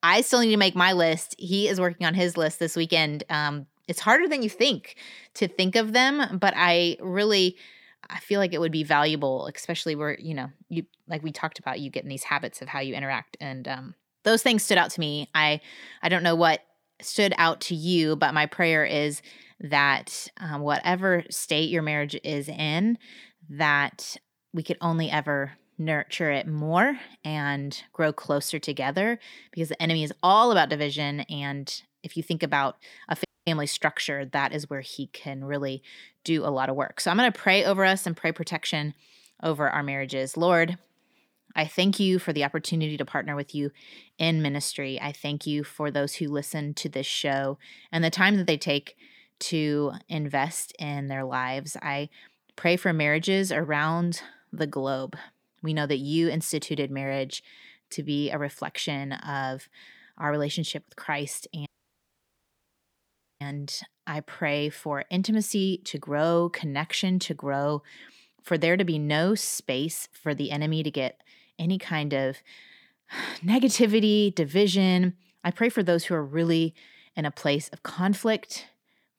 i still need to make my list he is working on his list this weekend um, it's harder than you think to think of them but i really i feel like it would be valuable especially where you know you like we talked about you getting these habits of how you interact and um, those things stood out to me i i don't know what stood out to you but my prayer is that um, whatever state your marriage is in that we could only ever Nurture it more and grow closer together because the enemy is all about division. And if you think about a family structure, that is where he can really do a lot of work. So I'm going to pray over us and pray protection over our marriages. Lord, I thank you for the opportunity to partner with you in ministry. I thank you for those who listen to this show and the time that they take to invest in their lives. I pray for marriages around the globe. We know that you instituted marriage to be a reflection of our relationship with Christ. And I pray for intimacy to grow, connection to grow, for there to be no space for the enemy to get any kind of negativity, division. I pray for those who are really in a place of conflict,